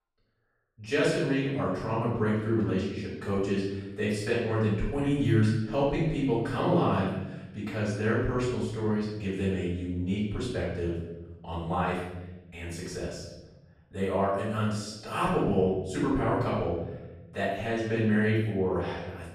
Jess and Reed are trauma breakthrough relationship coaches. They've spent more than 20 years helping people come alive because their personal stories give them a unique perspective on life and success. They are an unstoppable superpower couple that has been married for